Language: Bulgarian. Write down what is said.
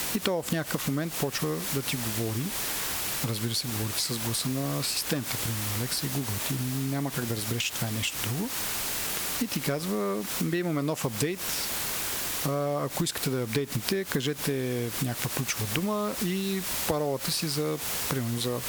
И то в някакъв момент почва да ти говори. Разбира се, ти с гласа на асистента, примерно Alexa и Google. Ти няма как да разбереш, че това е нещо друго. И ти казва, Ми имаме нов апдейт, ако искате да апдейтните, кажете някаква ключова дума и паролата си за, примерно, за